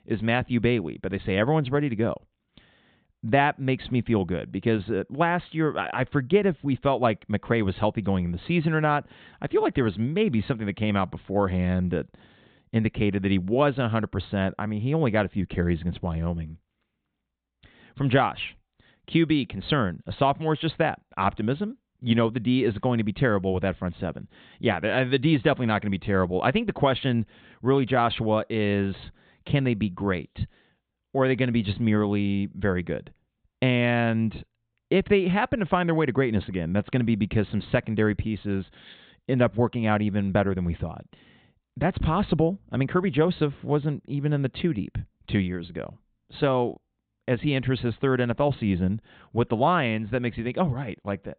is Matthew Bailey, but they say everyone's ready to go. That makes me feel good because last year, I forget if we felt like McRae was healthy going in the season or not. I feel like there was maybe something that came out beforehand that indicated that he wasn't 100%. I mean, he only got a few carries against Wyoming. From Josh QB, concern. A sophomore is just that optimism. You know, the D is going to be terrible with that front seven. Yeah, the D is definitely not going to be terrible. I think the question, really, Joshua, is can they be great? Or are they going to be just merely very good? And if they happen to find their way to greatness again, that's going to be because some secondary pieces end up working out even better than we thought. That's possible. I mean, Kirby Joseph wasn't even in the two deep two years ago. So as he enters his third NFL season with the Lions, that makes you think, oh right, like that